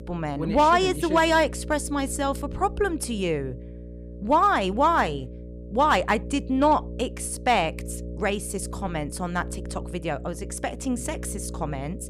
Men." Why is should. the way I express myself a problem to you? Why? Why? Why? I did not expect racist comments on that TikTok video. I was expecting sexist comments